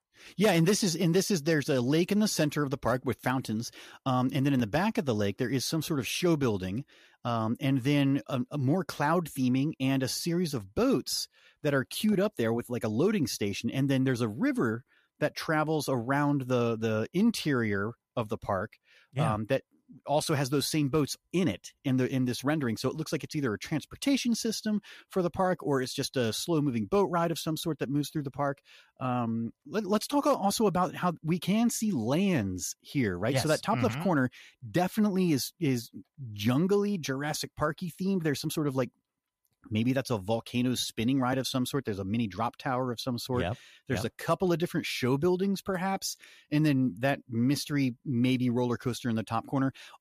Yeah. And this is in this is there's a lake in the center of the park with fountains. Um, and then in the back of the lake, there is some sort of show building um, and then a, a more cloud theming and a series of boats that are queued up there with like a loading station. And then there's a river that travels around the, the interior of the park yeah. um, that also has those same boats in it in the in this rendering. So it looks like it's either a transportation system for the park or it's just a slow moving boat ride of some sort that moves through the park. Um let, let's talk also about how we can see lands here, right? Yes. So that top mm-hmm. left corner definitely is is jungly, Jurassic Parky themed. There's some sort of like maybe that's a volcano spinning ride of some sort there's a mini drop tower of some sort yep. there's yep. a couple of different show buildings perhaps and then that mystery maybe roller coaster in the top corner